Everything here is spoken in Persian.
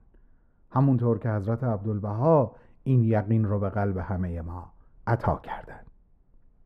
همونطور که حضرت عبدالبها این یقین رو به قلب همه ما عطا کردند